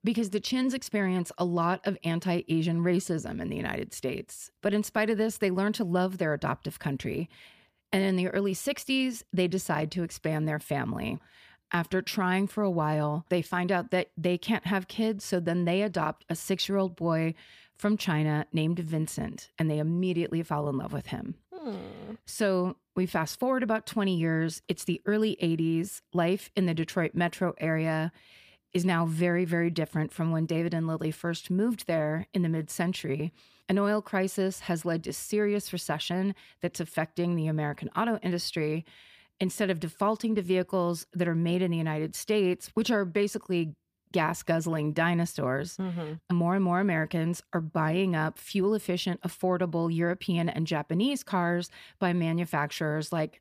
because the chins experience a lot of anti asian racism in the united states but in spite of this they learn to love their adoptive country and in the early 60s they decide to expand their family after trying for a while they find out that they can't have kids so then they adopt a six-year-old boy from china named vincent and they immediately fall in love with him hmm. so we fast forward about 20 years it's the early 80s life in the detroit metro area is now very very different from when david and lily first moved there in the mid-century an oil crisis has led to serious recession that's affecting the american auto industry Instead of defaulting to vehicles that are made in the United States, which are basically gas guzzling dinosaurs, mm-hmm. more and more Americans are buying up fuel efficient, affordable European and Japanese cars by manufacturers like